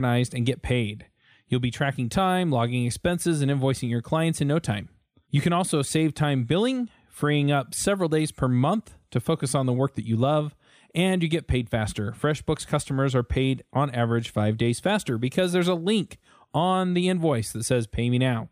and get paid. You'll be tracking time, logging expenses, and invoicing your clients in no time. You can also save time billing, freeing up several days per month to focus on the work that you love. And you get paid faster. FreshBooks customers are paid on average five days faster because there's a link on the invoice that says pay me now.